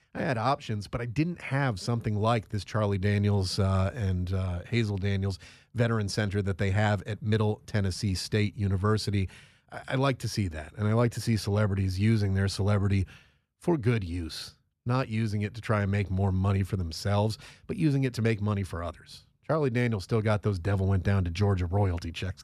I had options, but I didn't have something like this Charlie Daniels uh, and uh, Hazel Daniels Veteran Center that they have at Middle Tennessee State University. I-, I like to see that. And I like to see celebrities using their celebrity for good use, not using it to try and make more money for themselves, but using it to make money for others charlie daniels still got those devil went down to georgia royalty checks